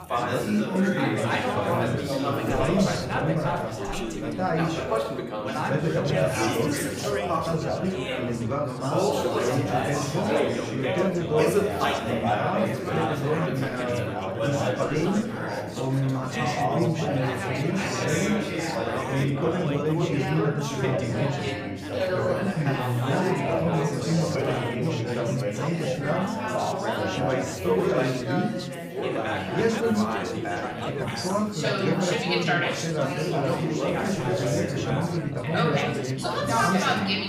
צבאי או מדיני, בכיר, וחיים מוטלים על הכף, ואתה האיש שצריך לקבל את ההחלטות, אתה זקוק לדבר מה להיאחז בו, שהוא יותר גדול ממך והוא יותר גדול מהמספרים או מהכישובים של חימוש ודלק. או מכל מיני דברים שיודעים לתת לך המומחים שלך. אתה זקוק לאמונה וביטחון מוחלטים בקדוש ברוך הוא, שאנחנו נמצאים בשלב שבהיסטוריה היהודית יש לנו את הכוח להגן על עצמנו ממבקשי רעתנו ולהביא חופש וחירות ושלום וביטחון ל- ל- לעם שלנו.